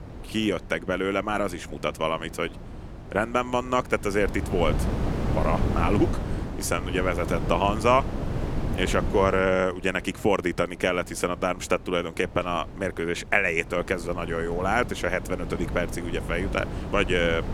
kijöttek belőle, már az is mutat valamit, hogy rendben vannak, tehát azért itt volt para náluk, hiszen ugye vezetett a Hanza, és akkor ugye nekik fordítani kellett, hiszen a Darmstadt tulajdonképpen a mérkőzés elejétől kezdve nagyon jól állt, és a 75. percig ugye feljut el, vagy